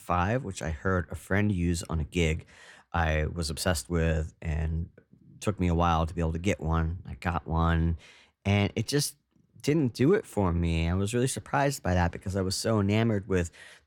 five which i heard a friend use on a gig i was obsessed with and took me a while to be able to get one, I got one and it just didn't do it for me. I was really surprised by that because I was so enamored with